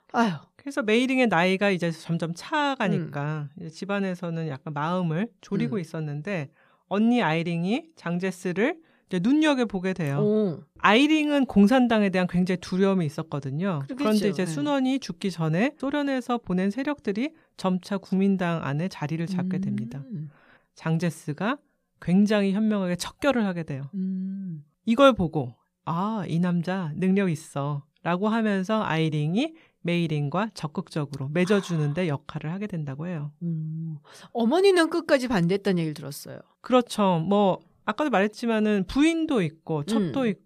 아휴. 그래서 메이링의 나이가 이제 점점 차가니까 음. 이제 집안에서는 약간 마음을 졸이고 음. 있었는데, 언니 아이링이 장제스를 이제 눈여겨보게 돼요. 오. 아이링은 공산당에 대한 굉장히 두려움이 있었거든요. 그쵸. 그런데 이제 에휴. 순원이 죽기 전에 소련에서 보낸 세력들이 점차 국민당 안에 자리를 잡게 음. 됩니다. 장제스가 굉장히 현명하게 척결을 하게 돼요. 음. 이걸 보고, 아, 이 남자 능력 있어. 라고 하면서 아이링이 메이링과 적극적으로 맺어주는 아. 데 역할을 하게 된다고 해요. 음. 어머니는 끝까지 반대했던 얘기를 들었어요. 그렇죠. 뭐, 아까도 말했지만은 부인도 있고, 첩도 음.